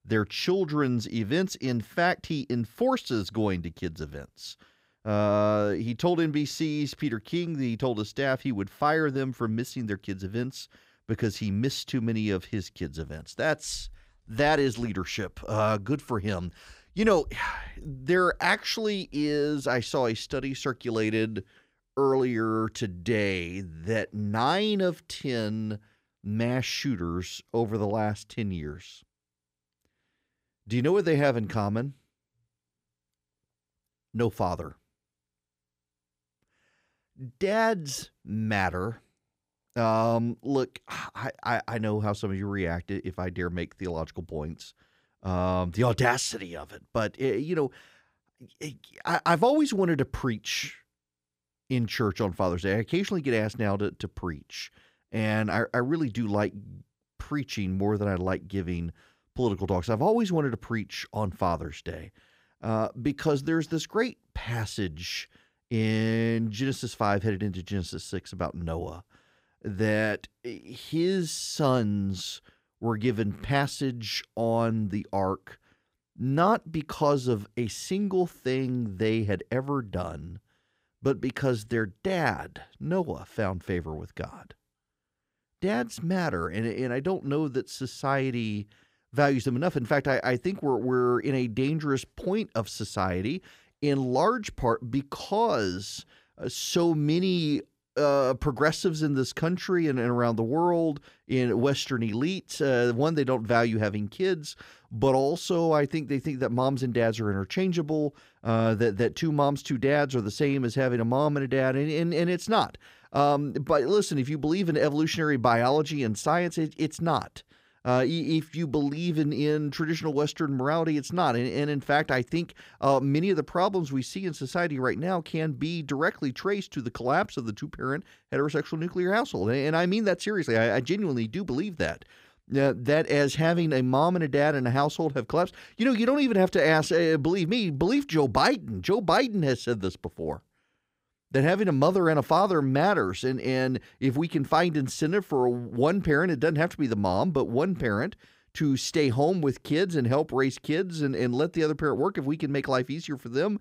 their children's events. In fact, he enforces going to kids' events. Uh, he told NBC's Peter King that he told his staff he would fire them for missing their kids' events. Because he missed too many of his kids' events. That's, that is leadership. Uh, good for him. You know, there actually is, I saw a study circulated earlier today that nine of 10 mass shooters over the last 10 years, do you know what they have in common? No father. Dads matter um look I, I I know how some of you reacted if I dare make theological points um the audacity of it but it, you know it, it, I, I've always wanted to preach in church on Father's Day I occasionally get asked now to, to preach and I I really do like preaching more than I like giving political talks I've always wanted to preach on Father's Day uh because there's this great passage in Genesis 5 headed into Genesis 6 about Noah that his sons were given passage on the ark, not because of a single thing they had ever done, but because their dad, Noah, found favor with God. Dads matter, and, and I don't know that society values them enough. In fact, I, I think we're, we're in a dangerous point of society, in large part because so many. Uh, progressives in this country and, and around the world, in Western elites, uh, one they don't value having kids, but also I think they think that moms and dads are interchangeable. Uh, that that two moms, two dads are the same as having a mom and a dad, and and and it's not. Um, but listen, if you believe in evolutionary biology and science, it, it's not. Uh, if you believe in, in traditional Western morality, it's not. And, and in fact, I think uh, many of the problems we see in society right now can be directly traced to the collapse of the two parent heterosexual nuclear household. And I mean that seriously. I, I genuinely do believe that. Uh, that as having a mom and a dad in a household have collapsed, you know, you don't even have to ask, uh, believe me, believe Joe Biden. Joe Biden has said this before. That having a mother and a father matters. And, and if we can find incentive for one parent, it doesn't have to be the mom, but one parent to stay home with kids and help raise kids and, and let the other parent work, if we can make life easier for them,